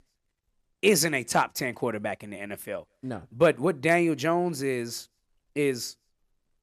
isn't a top ten quarterback in the NFL. No, but what Daniel Jones is is